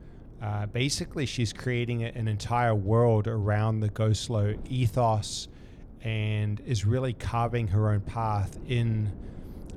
basically she's creating an entire world around the go slow ethos and is really carving her own path in